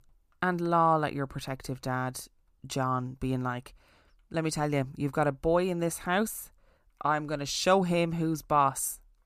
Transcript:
And lol at your protective dad, John, being like, let me tell you, you've got a boy in this house. I'm going to show him who's boss.